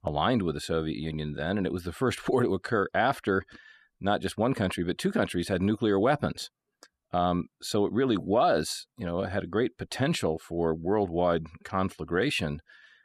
aligned with the Soviet Union then. And it was the first war to occur after not just one country, but two countries had nuclear weapons. Um, so it really was, you know, it had a great potential for worldwide conflagration.